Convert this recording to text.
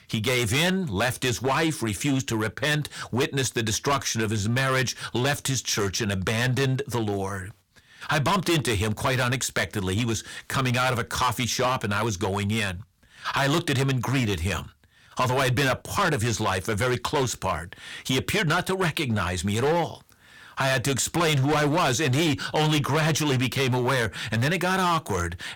He gave in, left his wife, refused to repent, witnessed the destruction of his marriage, left his church, and abandoned the Lord. I bumped into him quite unexpectedly. He was coming out of a coffee shop, and I was going in. I looked at him and greeted him. Although I had been a part of his life, a very close part, he appeared not to recognize me at all. I had to explain who I was, and he only gradually became aware. And then it got awkward,